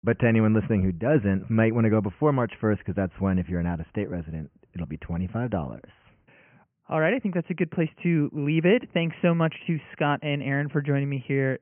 But to anyone listening who doesn't, might want to go before March first because that's when, if you're an out-of-state resident, it'll be twenty-five dollars. All right, I think that's a good place to leave it. Thanks so much to Scott and Aaron for joining me here